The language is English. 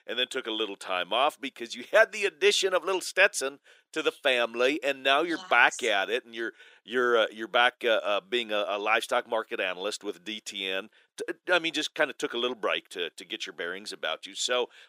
and then took a little time off because you had the addition of little stetson to the family and now you're yes. back at it and you're you're uh, you're back uh, uh, being a, a livestock market analyst with dtn i mean just kind of took a little break to, to get your bearings about you so